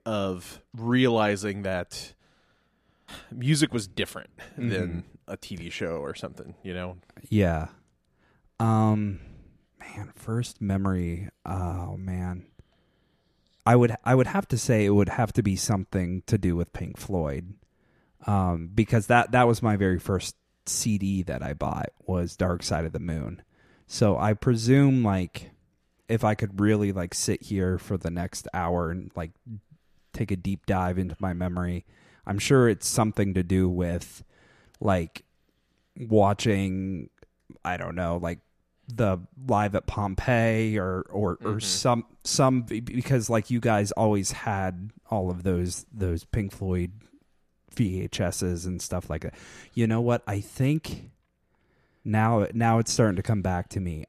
of realizing that music was different mm-hmm. than a tv show or something you know yeah um man first memory oh man i would i would have to say it would have to be something to do with pink floyd um, because that, that was my very first CD that I bought was Dark Side of the Moon, so I presume like if I could really like sit here for the next hour and like take a deep dive into my memory, I'm sure it's something to do with like watching I don't know like the live at Pompeii or or mm-hmm. or some some because like you guys always had all of those those Pink Floyd. VHSs and stuff like that. You know what? I think now. Now it's starting to come back to me.